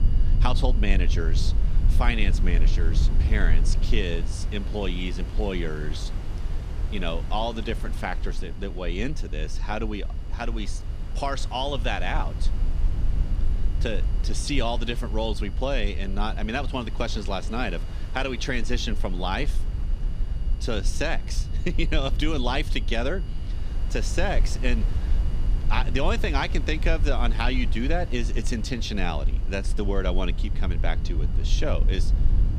household managers finance managers parents kids employees employers you know all the different factors that, that weigh into this how do we how do we parse all of that out to, to see all the different roles we play and not I mean that was one of the questions last night of how do we transition from life to sex you know of doing life together to sex And I, the only thing I can think of the, on how you do that is its intentionality. That's the word I want to keep coming back to with this show is